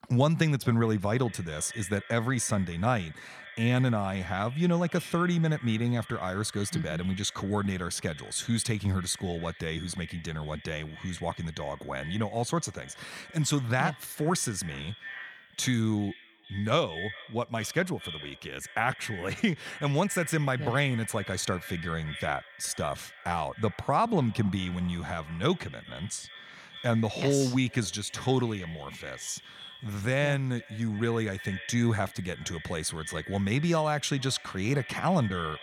One thing that's been really vital to this is that every Sunday night, Anne and I have, you know, like a 30 minute meeting after Iris goes to mm-hmm. bed, and we just coordinate our schedules. Who's taking her to school what day? Who's making dinner what day? Who's walking the dog when? You know, all sorts of things. And so that yeah. forces me to know what my schedule for the week is, actually. And once that's in my yeah. brain, it's like I start figuring that stuff out. The problem can be when you have no commitments. And the whole yes. week is just totally amorphous. Then yeah. you really, I think, do have to get into a place where it's like, well, maybe I'll actually just create a calendar